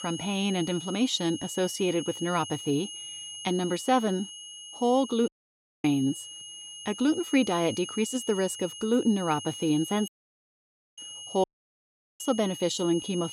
from pain and inflammation associated with neuropathy. And number seven, whole gluten grains. A gluten-free diet decreases the risk of gluten neuropathy in sensitive Whole also beneficial in